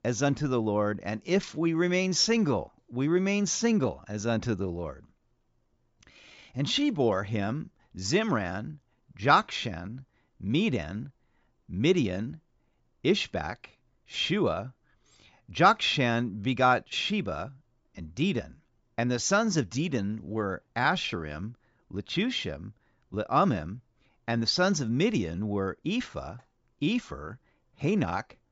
as unto the Lord, and if we remain single, we remain single as unto the Lord. And she bore him Zimran, Jokshan, Medan, Midian, Ishbak, Shua, Jokshan begot Sheba, and Dedan. And the sons of Dedan were Asherim, Lechushim, Le'amim. And the sons of Midian were Epha, Epher, Hanak,